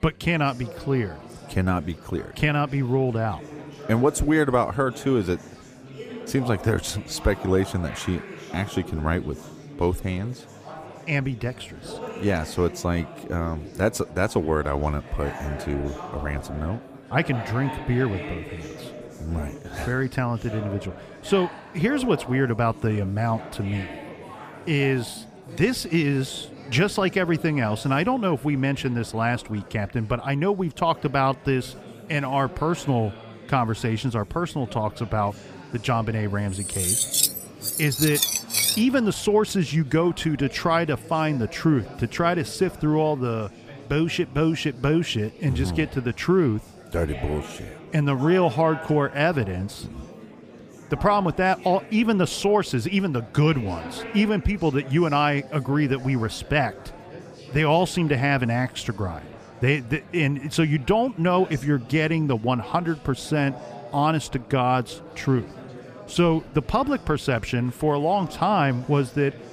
But cannot be cleared. Cannot be cleared. Cannot be ruled out. And what's weird about her too is it seems like there's speculation that she actually can write with both hands, ambidextrous. Yeah, so it's like um, that's that's a word I want to put into a ransom note. I can drink beer with both hands. Right. Very talented individual. So here's what's weird about the amount to me is this is. Just like everything else, and I don't know if we mentioned this last week, Captain, but I know we've talked about this in our personal conversations, our personal talks about the John Benet Ramsey case. Is that even the sources you go to to try to find the truth, to try to sift through all the bullshit, bullshit, bullshit, and mm-hmm. just get to the truth? Started bullshit. And the real hardcore evidence. Mm-hmm. The problem with that, all even the sources, even the good ones, even people that you and I agree that we respect, they all seem to have an axe to grind. They, they and so you don't know if you're getting the 100% honest to God's truth. So the public perception for a long time was that,